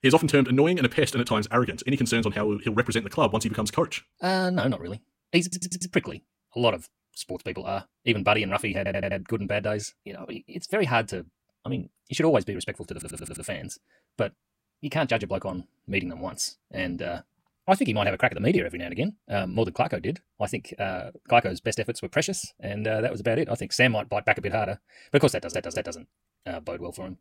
he is often termed annoying and a pest and at times arrogant. Any concerns on how he'll represent the club once he becomes coach? Uh, no, not really. He's prickly. A lot of sports people are. Even Buddy and Ruffy had good and bad days. You know, it's very hard to. I mean, you should always be respectful to the fans, but you can't judge a bloke on meeting them once. And uh, I think he might have a crack at the media every now and again. Um, more than Clarko did, I think uh, Clarko's best efforts were precious, and uh, that was about it. I think Sam might bite back a bit harder, but of course that doesn't uh, bode well for him.